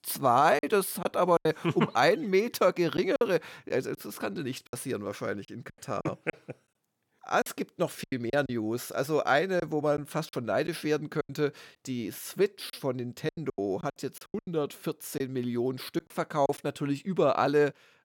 2, das hat aber eine um einen Meter geringere... Also das kann dir nicht passieren wahrscheinlich in Katar. Es gibt noch viel mehr News. Also, eine, wo man fast schon neidisch werden könnte. Die Switch von Nintendo hat jetzt 114 Millionen Stück verkauft. Natürlich über alle